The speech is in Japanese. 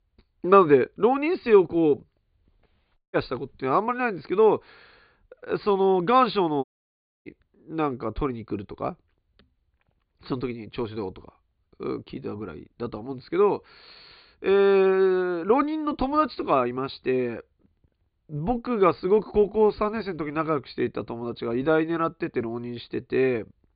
なので、浪人生をこう、アしたことってあんまりないんですけどその願書のなんか取りに来るとかその時に調子どうとか聞いたぐらいだと思うんですけど、えー、浪人の友達とかいまして僕がすごく高校3年生の時に仲良くしていた友達が偉大狙ってて浪人してて